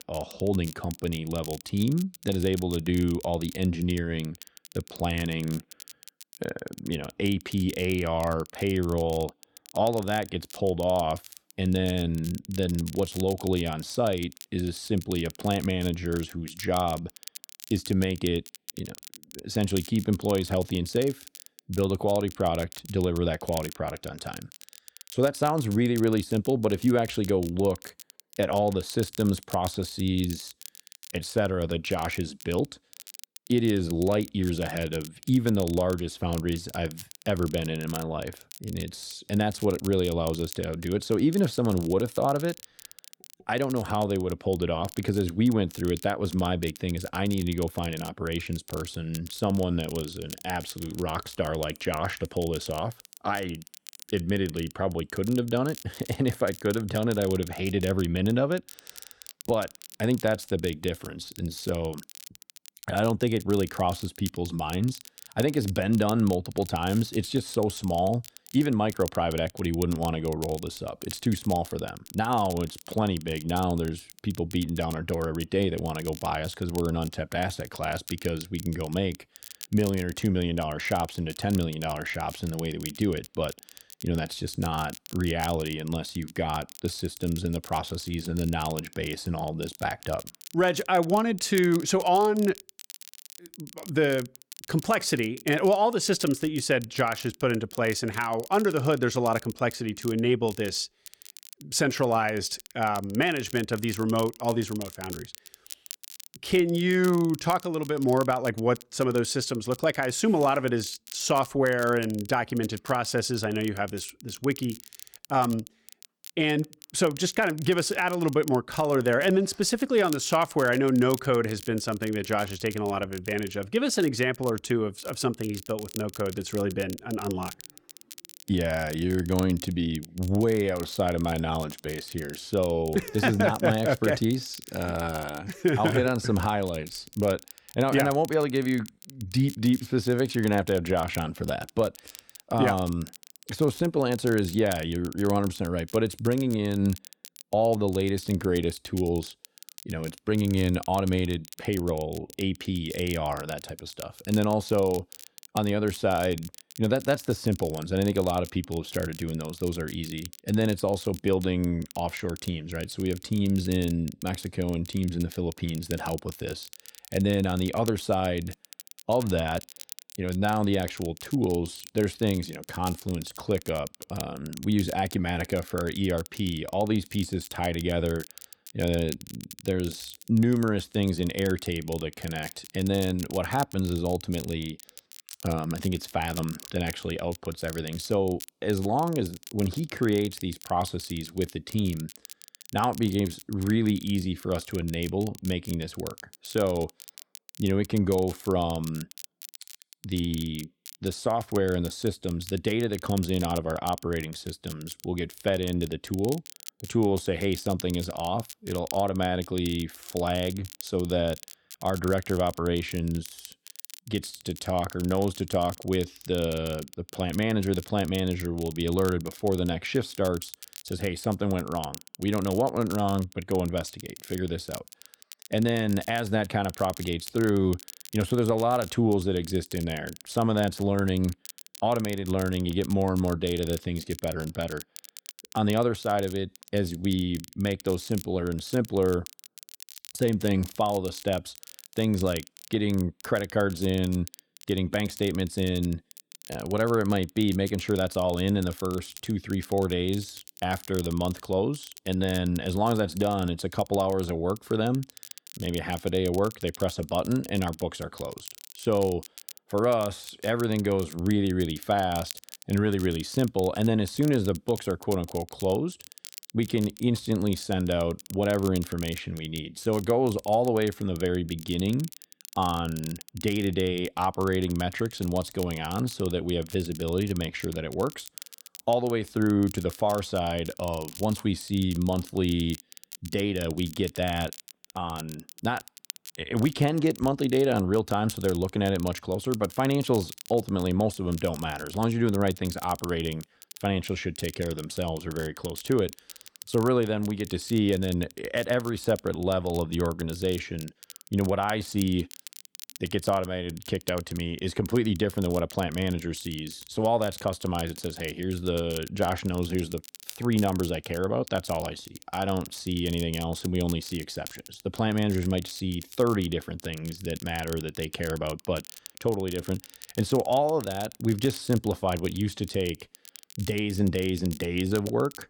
a holding company level team that is able to do all the engineering, the planning, uh, you know, APAR, payroll, all of that gets pulled off. And then, then what's locally on site is simply a plant manager's whose job is to make it, you know, essentially keep employees healthy and safe, build a quality product, deliver that quality product on time. So that sounds really, really simple, but if you actually go look at all the systems, processes, et cetera, that Josh has built, it is light years ahead of even the largest foundries I've ever been in in my life, and it's and that's what it really allows us to do. It so even if someone would have thought of it, I don't know how they would have pulled it off because as we went through it, that was my big thing: is I needed to go find an operations person, someone that was an absolute rock star like Josh to pull this off. I Admittedly, probably couldn't have done it. And if I could have done it, I would have hated every minute of it. But I think that's the big difference. And so I don't think it really crosses people's minds. I think it's been done multiple times. It's just so small. Even micro private equity wouldn't want to go roll this up. It's too small for them. Now it's plenty big. Now there's people beating down our door every day that want to go buy us because we're an untapped asset class because we can go make million or $2 million shops into $10 million shops in the way that we do it. But you know that's just not reality unless you've got the systems and the processes and the knowledge base and all this backed up. Reg, I wanted to so on the complexity and well, all the systems that you said Josh has put into place and how under the hood there's a lot of complexity to enable this centralized uh, management of these remote all these remote foundries. Can you talk a little bit more about like what some of those systems look like? I assume a lot of it is software and documented processes. I know you have this this wiki. Um, and so just kind of give us add a little bit more color there. And then specifically on the software, I know no code has been something that Josh has taken a lot of advantage of. Give us an example or two of, of something he's built with no code that's really been an unlock. Yeah. You're going to be way outside of my knowledge base here. So this is not my expertise. okay. uh, I'll hit on some highlights, but, and I, yeah. and I won't be able to give you deep, deep specifics. You're going to have to have Josh on for that. But, um, yeah. so simple answer is yeah, you're, you're 100% right, but it's bringing in all the latest and greatest tools, you know, it's bringing in automated payroll, AP, AR, that type of stuff, and then also on the other side, you know that, that's the simple ones and i think a lot of people have started doing those those are easy and then it's also building offshore teams right so we have teams in mexico and teams in the philippines that help with this and then on the other side of that you know now the actual tools there's things you know confluence ClickUp. Um, we use acumatica for our erp all these pieces tie together you know there's numerous things in airtable that connect and then what happens is ultimately um, i think it's fathom that actually outputs everything so as long as when he creates these processes with the team now it becomes really easy for us to enable making this work so you know it can go from the the software and the systems the data that comes in out of our operating systems will get fed into the tool the tool will say hey something is off it'll automatically flag so that our director of operations Gets to talk or knows to talk with the, the plant manager. The plant manager will be alerted before the next shift starts, says, Hey, something went wrong. We don't know what went wrong, but go investigate, figure this out. And then as that kind of propagates through, you know, so there's a lot of tools that exist in there. Some of that's learning, automated learning. You get more and more data that things get better and better. On the other side of it, as we make those simpler and simpler, same thing, follow the steps, things like getting credit cards in, getting bank statements in, uh, whatever it might be, making sure that's all in in the first two, three, four days after the month close. and then as long as that's done, it's a couple hours of work for them, maybe half a day of work. they press a button and our books are closed. so for us, everything goes really, really fast and really, really simple. and then as soon as the books are quote-unquote closed, we can instantly send out whatever information we need. so it goes all the way from the very beginning. On day to day operating metrics and what's going on, so that we have visibility to make sure that it works. All the way through to the far side of once we see monthly data, we get that on not, we can get monthly data on real time. So they're looking at it much closer, but financials, ultimately, most of them don't matter. As long as you're doing the right things operating, financials should take care of themselves or very close to it. So really, then we get to see, and then at every separate level of the organization, you know, what I see it gets automated kicked out to me is completely different than what a plant manager sees. So all that's customized it says, "Hey, here's the Josh knows, here's the three numbers I care about." That's all I see. I don't see anything else and we only see exceptions. The plant managers might see 30 different things that matter that they care about, but totally different. And so all of that, we've just simplified what used to take days and days and days of work